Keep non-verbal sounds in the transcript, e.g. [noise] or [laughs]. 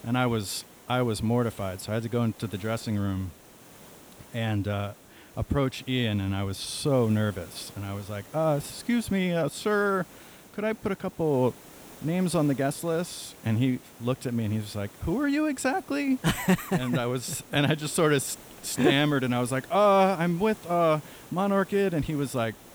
And I was. I was mortified. So I had to go into the dressing room and uh, approach Ian and I was so nervous. And I was like, "Uh, excuse me, uh, sir, could I put a couple names on the guest list?" And he looked at me and he was like, "Who are you exactly?" [laughs] and I was and I just sort of s- stammered and I was like, "Uh, I'm with uh Monarchid." And he was like,